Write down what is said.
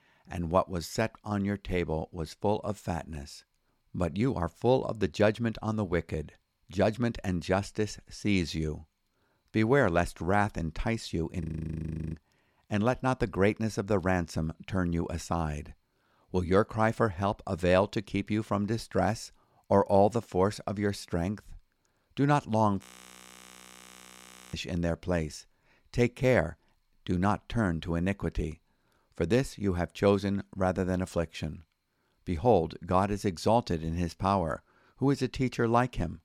and what was set on your table was full of fatness. But you are full of the judgment on the wicked. Judgment and justice seize you. Beware lest wrath entice you into and let not the greatness of the ransom turn you aside. Will your cry for help avail to keep you from distress, or all the force of your strength? Do not long for vanish in their place. Take care, do not turn to iniquity. For this you have chosen rather than affliction. Behold, God is exalted in His power, who is a teacher like Him,